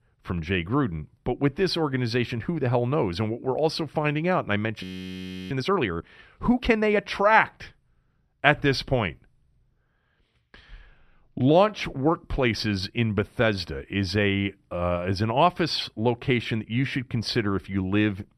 from Jay Gruden. But with this organization, who the hell knows? And what we're also finding out, and I mentioned this earlier, who can they attract at this point? Launch Workplaces in Bethesda is a uh, is an office location that you should consider if you live